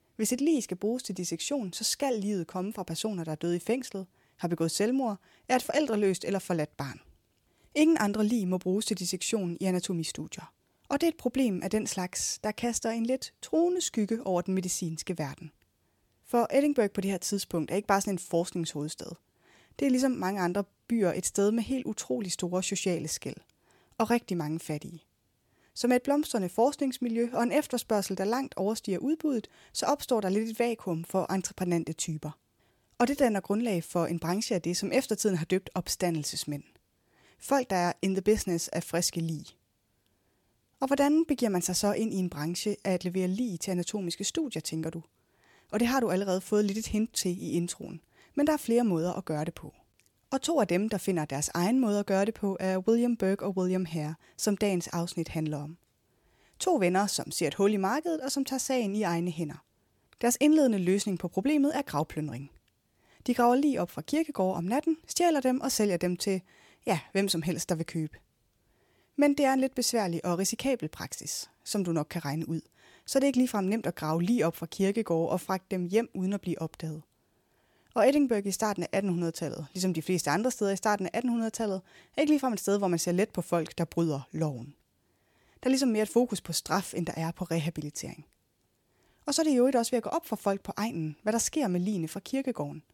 Hvis et lig skal bruges til dissektion, så skal livet komme fra personer, der er døde i fængsel, har begået selvmord, er et forældreløst eller forladt barn. Ingen andre lig må bruges til dissektion i anatomistudier. Og det er et problem af den slags, der kaster en lidt troende skygge over den medicinske verden. For Edinburgh på det her tidspunkt er ikke bare sådan en forskningshovedstad. Det er ligesom mange andre byer et sted med helt utrolig store sociale skæld. Og rigtig mange fattige. Så med et blomstrende forskningsmiljø og en efterspørgsel, der langt overstiger udbuddet, så opstår der lidt et vakuum for entreprenante typer. Og det danner grundlag for en branche af det, som eftertiden har døbt opstandelsesmænd. Folk, der er in the business af friske lige. Og hvordan begiver man sig så ind i en branche af at levere lige til anatomiske studier, tænker du? Og det har du allerede fået lidt et hint til i introen, men der er flere måder at gøre det på. Og to af dem, der finder deres egen måde at gøre det på, er William Burke og William Hare, som dagens afsnit handler om. To venner, som ser et hul i markedet og som tager sagen i egne hænder. Deres indledende løsning på problemet er gravpløndring. De graver lige op fra kirkegården om natten, stjæler dem og sælger dem til, ja, hvem som helst der vil købe. Men det er en lidt besværlig og risikabel praksis, som du nok kan regne ud, så det er ikke ligefrem nemt at grave lige op fra kirkegården og fragte dem hjem uden at blive opdaget. Og Edinburgh i starten af 1800-tallet, ligesom de fleste andre steder i starten af 1800-tallet, er ikke ligefrem et sted, hvor man ser let på folk, der bryder loven. Der er ligesom mere et fokus på straf, end der er på rehabilitering. Og så er det jo også ved at gå op for folk på egnen, hvad der sker med ligne fra kirkegården.